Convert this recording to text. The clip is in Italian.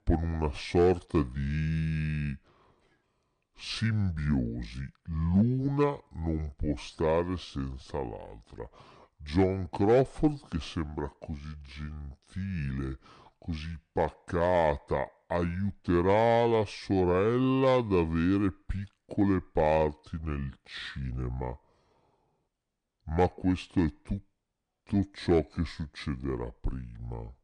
una sorta di simbiosi. L'una non può stare senza l'altra. John Crawford, che sembra così gentile, così pacata, aiuterà la sorella ad avere piccole parti nel cinema. Ma questo è tutto ciò che succederà prima